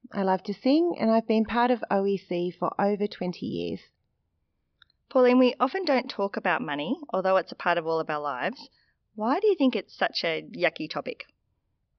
I love to sing and I've been part of OEC for over 20 years. Pauline, we often don't talk about money, although it's a part of all of our lives. Why do you think it's such a yucky topic?